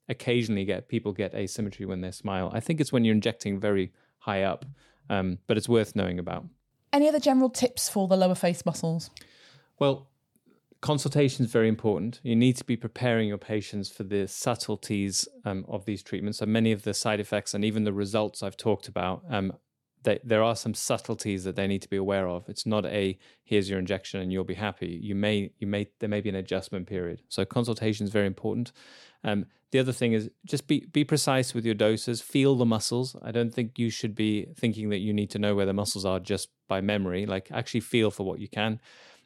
occasionally, get people get asymmetry when they smile. I think it's when you're injecting very high up, um, but it's worth knowing about. Any other general tips for the lower face muscles? Well. Consultation is very important. You need to be preparing your patients for the subtleties um, of these treatments. So many of the side effects and even the results I've talked about, um, they, there are some subtleties that they need to be aware of. It's not a here's your injection and you'll be happy. You may, you may, there may be an adjustment period. So consultation is very important. Um, the other thing is just be, be precise with your doses, feel the muscles. I don't think you should be thinking that you need to know where the muscles are just by memory. Like actually feel for what you can.